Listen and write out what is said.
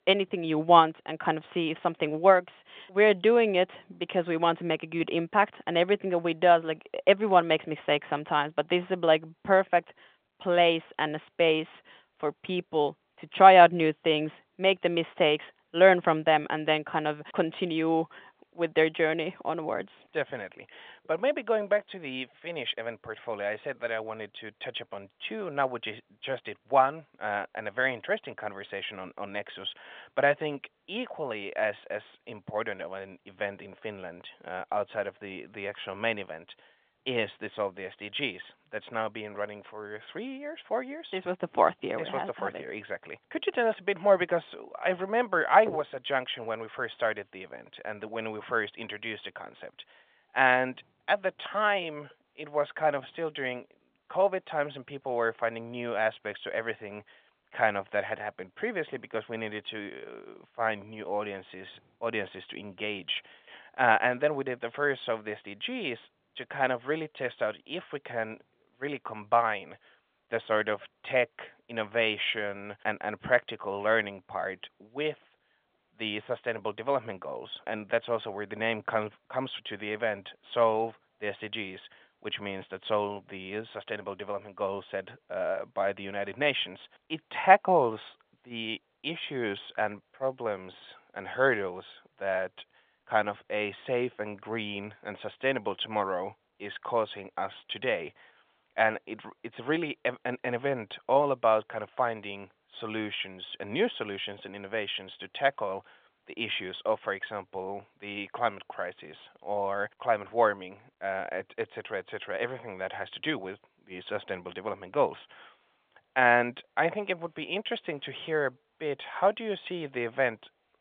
anything you want and kind of see if something works. We're doing it because we want to make a good impact, and everything that we does like everyone makes mistakes sometimes, but this is a, like perfect place and a space for people to try out new things, make the mistakes, learn from them and then kind of continue with their journey onwards. Definitely. But maybe going back to the Finnish event portfolio I said that I wanted to touch upon two now which is ju- just did one uh, and a very interesting conversation on, on Nexus. but I think equally as as important of an event in Finland uh, outside of the the actual main event, is this all the sdgs that's now been running for three years four years this was the fourth year this was the fourth happened. year exactly could you tell us a bit more because i remember i was at junction when we first started the event and the, when we first introduced the concept and at the time it was kind of still during covid times and people were finding new aspects to everything kind of that had happened previously because we needed to uh, find new audiences audiences to engage uh, and then we did the first of the sdgs to kind of really test out if we can really combine the sort of tech innovation and, and practical learning part with the sustainable development goals. And that's also where the name com- comes to the event Solve the SDGs, which means that solve the sustainable development goals set uh, by the United Nations. It tackles the issues and problems and hurdles that. Kind of a safe and green and sustainable tomorrow is causing us today. And it, it's really an, an event all about kind of finding solutions and new solutions and innovations to tackle the issues of, for example, the climate crisis or climate warming, uh, et, et cetera, et cetera, everything that has to do with the sustainable development goals. And I think it would be interesting to hear a bit how do you see the event?